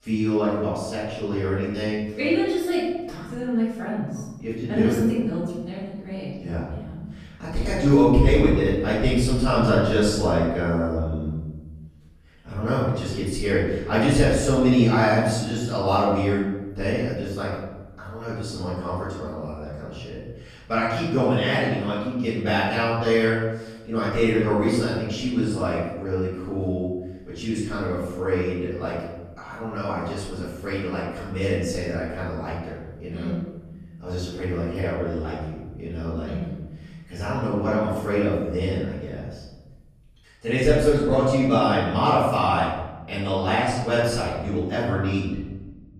feel, like, about sexually or anything. Or even just, like, talk to them like friends. You have to I And mean, if something builds from there, then great. Yeah. You know? I think I do okay with it. I think sometimes I just, like, um I don't know. It just gets scary. I just have so many – I have just a lot of weird thing, Just, like – I don't know, just some uncomforts around a lot of that kind of shit. But I keep going at it, you know. I keep getting back out there, you know. I dated a girl recently. I think she was like really cool, but she was kind of afraid. Like I don't know. I just was afraid to like commit and say that I kind of liked her. You know, mm. I was just afraid to like, hey, I really like you. You know, like because mm-hmm. I don't know what I'm afraid of. Then I guess today's episode is brought to you by Modify and the last website you will ever need.